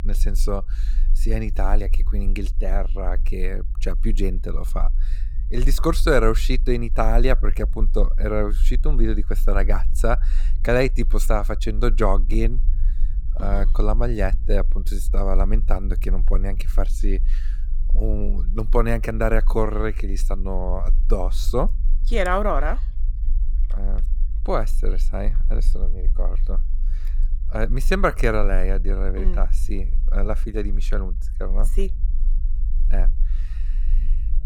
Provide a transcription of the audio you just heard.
nel senso sia in Italia che qui in Inghilterra che cioè, più gente lo fa. Il discorso era uscito in Italia perché appunto era uscito un video di questa ragazza che lei tipo stava facendo jogging mm-hmm. uh, con la maglietta e appunto si stava lamentando che non può neanche farsi, un... non può neanche andare a correre che gli stanno addosso. Chi era? Aurora? Uh, può essere, sai? Adesso non mi ricordo. Uh, mi sembra che era lei, a dire la verità, mm. sì. Uh, la figlia di Michelle Unsker, no? Sì.